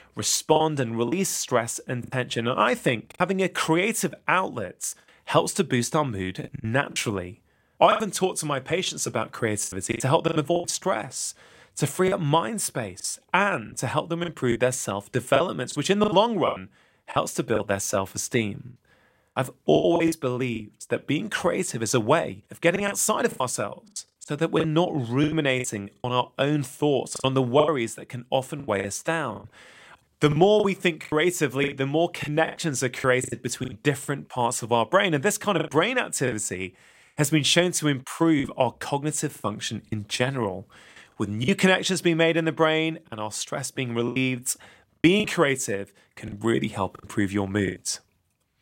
respond, and release stress and tension. And I think having a creative outlet helps to boost our mood naturally. I even talk to my patients about creativity to help them avoid stress, to free up mind space, and to help them improve their self-development, which in the long run helps to build their self-esteem. I've always believed that being creative is a way of getting outside of ourselves so that we're not ruminating on our own thoughts and on the worries that can often weigh us down. The more we think creatively, the more connections are created between different parts of our brain. And this kind of brain activity has been shown to improve our cognitive function in general. With new connections being made in the brain and our stress being relieved, being creative can really help improve your mood